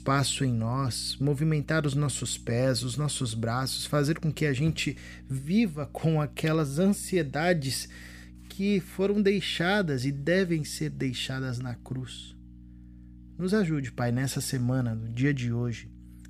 em nós, movimentar os nossos pés, os nossos braços, fazer com que a gente viva com aquelas ansiedades que foram deixadas e devem ser deixadas na cruz. Nos ajude, Pai, nessa semana, no dia de hoje